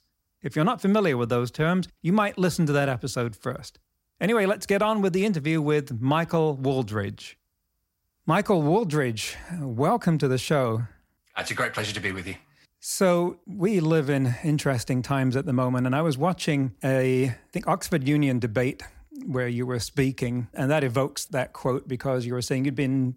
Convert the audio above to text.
if you're not familiar with those terms you might listen to that episode first anyway let's get on with the interview with michael waldridge michael waldridge welcome to the show it's a great pleasure to be with you so we live in interesting times at the moment and i was watching a i think oxford union debate where you were speaking. And that evokes that quote because you were saying you'd been